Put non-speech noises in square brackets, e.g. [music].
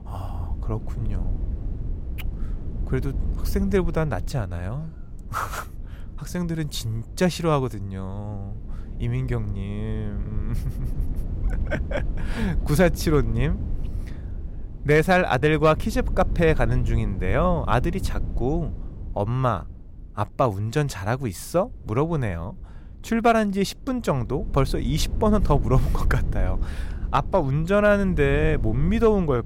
아, 그렇군요. 그래도 학생들보단 낫지 않아요? [laughs] 학생들은 진짜 싫어하거든요. 이민경님, 구사칠오님, [laughs] 네살 아들과 키즈 카페 에 가는 중인데요. 아들이 자꾸 엄마, 아빠 운전 잘하고 있어? 물어보네요. 출발한 지 10분 정도 벌써 20번은 더 물어본 것 같아요. 아빠 운전하는데 못믿어운